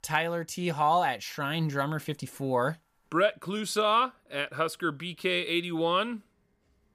Tyler T Hall at Shrine Drummer fifty four. Brett Clusaw at Husker BK eighty one.